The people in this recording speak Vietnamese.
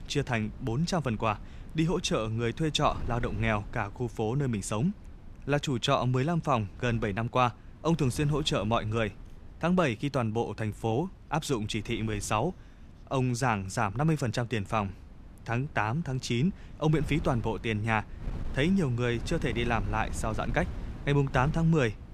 chia thành 400 phần quà đi hỗ trợ người thuê trọ lao động nghèo cả khu phố nơi mình sống. Là chủ trọ 15 phòng gần 7 năm qua, Ông thường xuyên hỗ trợ mọi người tháng 7 khi toàn bộ thành phố áp dụng chỉ thị 16, ông giảng giảm 50% tiền phòng. Tháng 8, tháng 9, ông miễn phí toàn bộ tiền nhà. Thấy nhiều người chưa thể đi làm lại sau giãn cách. Ngày 8 tháng 10,